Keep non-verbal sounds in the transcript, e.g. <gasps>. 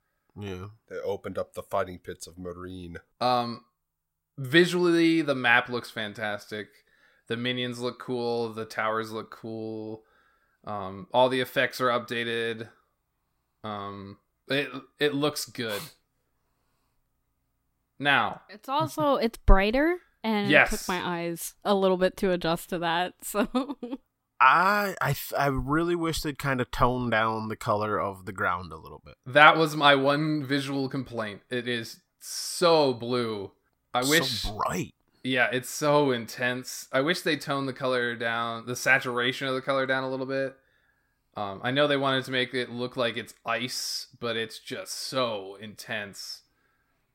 yeah. They opened up the fighting pits of Marine. Um, visually, the map looks fantastic. The minions look cool. The towers look cool. Um, all the effects are updated. Um, it, it looks good. <gasps> now it's also it's brighter and yes. it took my eyes a little bit to adjust to that so I, I i really wish they'd kind of tone down the color of the ground a little bit that was my one visual complaint it is so blue i it's wish so bright yeah it's so intense i wish they toned the color down the saturation of the color down a little bit um, i know they wanted to make it look like it's ice but it's just so intense